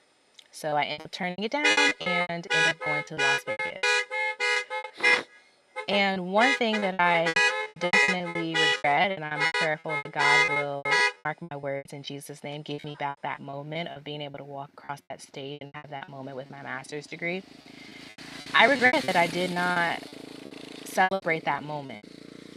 so i end up turning it down and end up going to las vegas and one thing that i definitely regret and i'm prayerful that god will mark my words in jesus name give me back that moment of being able to walk across that stage and have that moment with my master's degree I regret that I did not celebrate that moment.